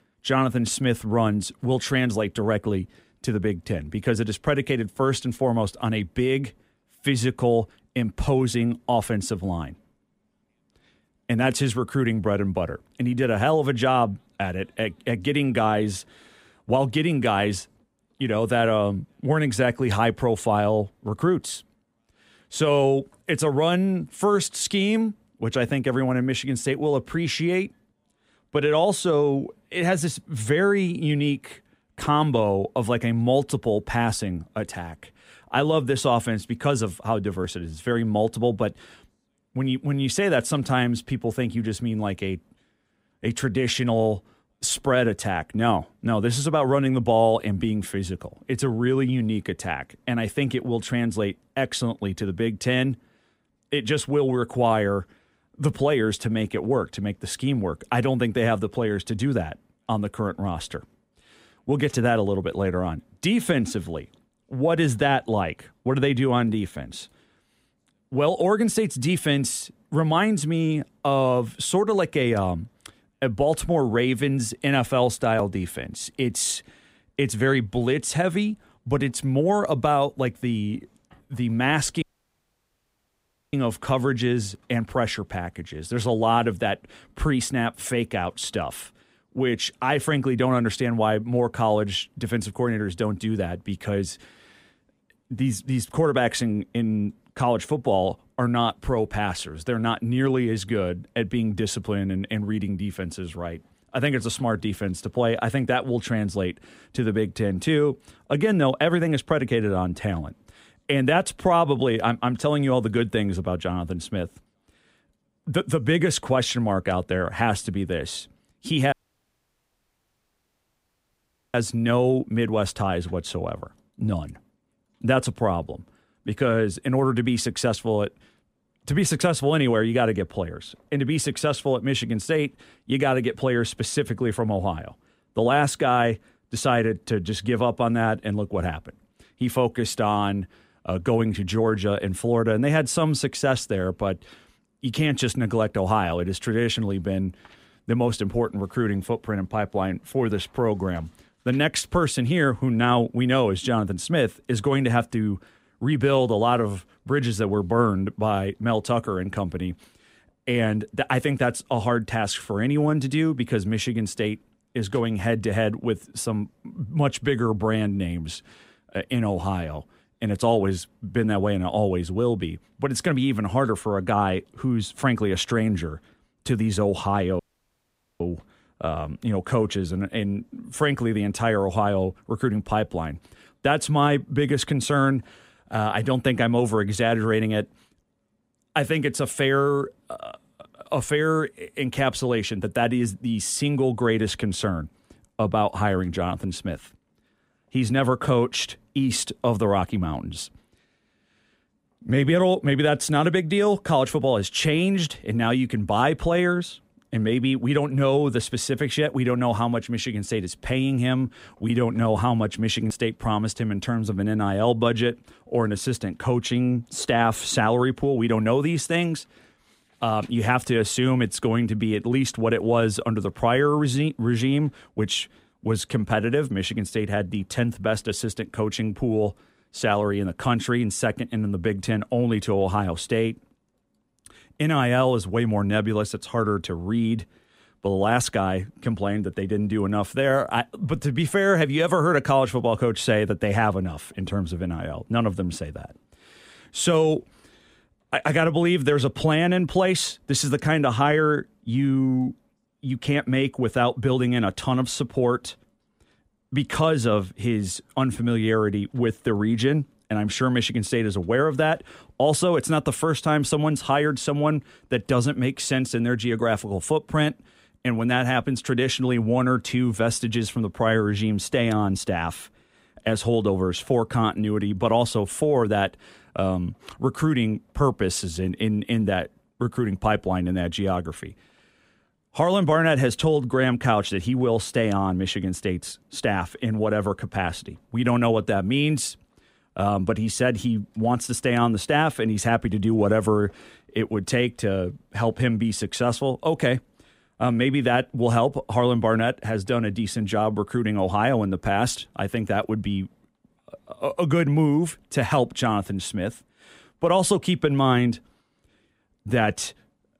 Jonathan Smith runs will translate directly to the Big Ten because it is predicated first and foremost on a big, physical, imposing offensive line, and that's his recruiting bread and butter. And he did a hell of a job at it at, at getting guys, while getting guys, you know, that um, weren't exactly high profile recruits. So. It's a run first scheme, which I think everyone in Michigan State will appreciate, but it also it has this very unique combo of like a multiple passing attack. I love this offense because of how diverse it is. It's very multiple, but when you when you say that, sometimes people think you just mean like a a traditional spread attack. No, no, this is about running the ball and being physical. It's a really unique attack, and I think it will translate excellently to the Big Ten. It just will require the players to make it work to make the scheme work. I don't think they have the players to do that on the current roster. We'll get to that a little bit later on. Defensively, what is that like? What do they do on defense? Well, Oregon State's defense reminds me of sort of like a um, a Baltimore Ravens NFL style defense. It's it's very blitz heavy, but it's more about like the. The masking of coverages and pressure packages. There's a lot of that pre snap fake out stuff, which I frankly don't understand why more college defensive coordinators don't do that because these, these quarterbacks in, in college football are not pro passers. They're not nearly as good at being disciplined and, and reading defenses right. I think it's a smart defense to play. I think that will translate to the Big Ten too. Again, though, everything is predicated on talent. And that's probably. I'm, I'm telling you all the good things about Jonathan Smith. The the biggest question mark out there has to be this. He has no Midwest ties whatsoever. None. That's a problem because in order to be successful at to be successful anywhere, you got to get players. And to be successful at Michigan State, you got to get players specifically from Ohio. The last guy decided to just give up on that, and look what happened. He focused on. Uh, going to Georgia and Florida, and they had some success there, but you can't just neglect Ohio. It has traditionally been the most important recruiting footprint and pipeline for this program. The next person here, who now we know is Jonathan Smith, is going to have to rebuild a lot of bridges that were burned by Mel Tucker and company. And th- I think that's a hard task for anyone to do because Michigan State is going head to head with some much bigger brand names uh, in Ohio. And it's always been that way, and it always will be. But it's going to be even harder for a guy who's, frankly a stranger to these Ohio um, you know coaches and, and, frankly, the entire Ohio recruiting pipeline. That's my biggest concern. Uh, I don't think I'm over exaggerating it. I think it's a fair, uh, a fair encapsulation that that is the single greatest concern about hiring Jonathan Smith. He's never coached east of the Rocky Mountains. Maybe, it'll, maybe that's not a big deal. College football has changed, and now you can buy players. And maybe we don't know the specifics yet. We don't know how much Michigan State is paying him. We don't know how much Michigan State promised him in terms of an NIL budget or an assistant coaching staff salary pool. We don't know these things. Uh, you have to assume it's going to be at least what it was under the prior regime, which was competitive. Michigan State had the 10th best assistant coaching pool salary in the country and second and in the big ten only to ohio state nil is way more nebulous it's harder to read but the last guy complained that they didn't do enough there I, but to be fair have you ever heard a college football coach say that they have enough in terms of nil none of them say that so i, I got to believe there's a plan in place this is the kind of hire you, you can't make without building in a ton of support because of his unfamiliarity with the region. And I'm sure Michigan State is aware of that. Also, it's not the first time someone's hired someone that doesn't make sense in their geographical footprint. And when that happens, traditionally, one or two vestiges from the prior regime stay on staff as holdovers for continuity, but also for that um, recruiting purposes in, in, in that recruiting pipeline in that geography. Harlan Barnett has told Graham Couch that he will stay on Michigan State's staff in whatever capacity. We don't know what that means, um, but he said he wants to stay on the staff and he's happy to do whatever it would take to help him be successful. Okay. Um, maybe that will help. Harlan Barnett has done a decent job recruiting Ohio in the past. I think that would be a good move to help Jonathan Smith. But also keep in mind that.